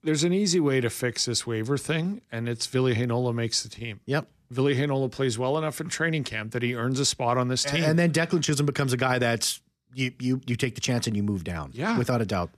there's an easy way to fix this waiver thing, and it's Vili Hainola makes the team. Yep, Vili Hainola plays well enough in training camp that he earns a spot on this team, and, and then Declan Chisholm becomes a guy that's. You, you you take the chance and you move down, yeah. Without a doubt,